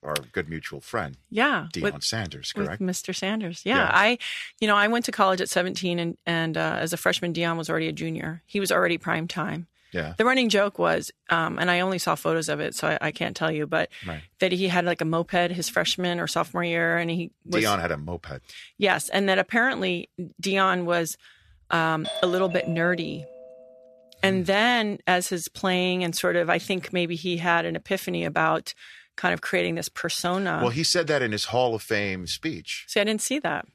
our good mutual friend, yeah, Dion with, Sanders, correct, with Mr. Sanders. Yeah. yeah, I, you know, I went to college at seventeen, and and uh, as a freshman, Dion was already a junior. He was already prime time. Yeah, the running joke was, um, and I only saw photos of it, so I, I can't tell you, but right. that he had like a moped his freshman or sophomore year, and he Dion was... had a moped. Yes, and that apparently Dion was um, a little bit nerdy. And then, as his playing and sort of, I think maybe he had an epiphany about kind of creating this persona. Well, he said that in his Hall of Fame speech. See, I didn't see that